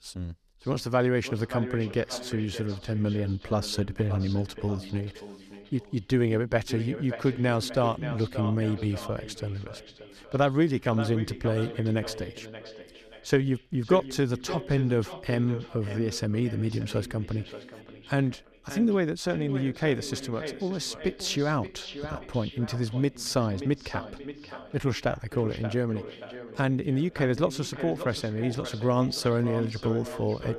Mm. So once the valuation of the company gets to sort of 10 million plus, so depending on your multiples, you know you're, you're doing a bit better. You, you could now start looking maybe for external investment. But that really comes into play in the next stage. So, you've, you've got to the top end of M of the SME, the medium sized company. And I think the way that certainly in the UK the system works, it almost spits you out at that point into this mid sized, mid cap, mm. Mittelstadt, they call it in Germany. And in the UK, there's lots of support for SMEs. Lots of grants are only eligible for